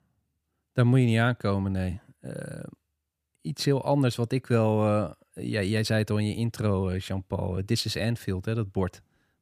uh, daar moet je niet aankomen, nee. Uh, iets heel anders wat ik wel. Uh, ja, jij zei het al in je intro, Jean-Paul. This is Enfield, dat bord.